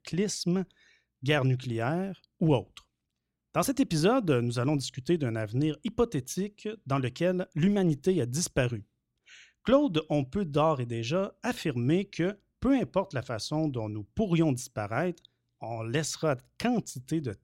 guerre nucléaire ou autres. Dans cet épisode, nous allons discuter d'un avenir hypothétique dans lequel l'humanité a disparu. Claude, on peut d'or et déjà affirmer que peu importe la façon dont nous pourrions disparaître, on laissera quantité de